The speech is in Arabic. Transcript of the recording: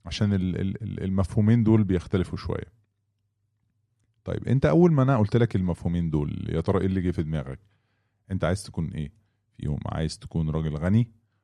عشان المفهومين دول بيختلفوا شوية طيب انت اول ما انا قلت لك المفهومين دول يا ترى ايه اللي جه في دماغك انت عايز تكون ايه في يوم عايز تكون راجل غني